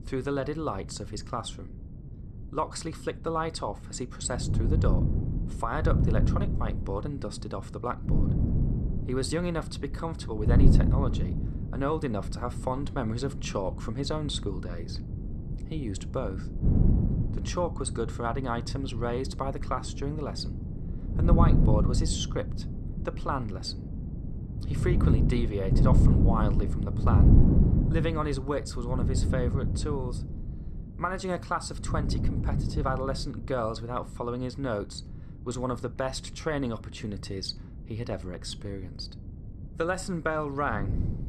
through the leaded lights of his classroom. Loxley flicked the light off as he processed through the door fired up the electronic whiteboard and dusted off the blackboard he was young enough to be comfortable with any technology and old enough to have fond memories of chalk from his own school days he used both the chalk was good for adding items raised by the class during the lesson and the whiteboard was his script the planned lesson he frequently deviated often wildly from the plan living on his wits was one of his favorite tools managing a class of 20 competitive adolescent girls without following his notes was one of the best training opportunities he had ever experienced. The lesson bell rang.